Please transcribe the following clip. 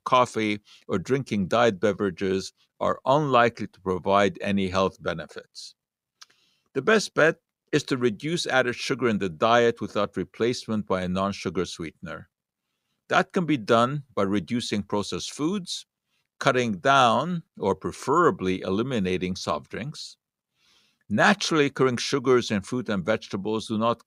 coffee, or drinking diet beverages are unlikely to provide any health benefits. The best bet is to reduce added sugar in the diet without replacement by a non sugar sweetener. That can be done by reducing processed foods, cutting down, or preferably eliminating soft drinks. Naturally occurring sugars in fruit and vegetables do not